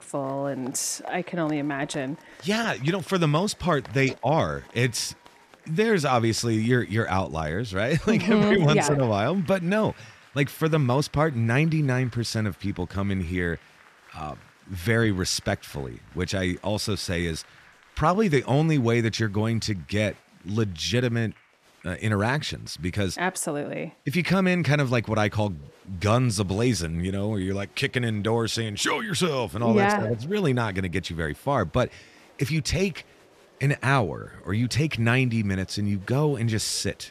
And I can only imagine. Yeah, you know, for the most part, they are. It's there's obviously your your outliers, right? Like every mm-hmm, once yeah. in a while, but no, like for the most part, ninety nine percent of people come in here uh, very respectfully, which I also say is probably the only way that you're going to get legitimate. Uh, interactions because absolutely if you come in kind of like what I call guns a you know or you're like kicking in doors saying show yourself and all yeah. that stuff, it's really not going to get you very far but if you take an hour or you take ninety minutes and you go and just sit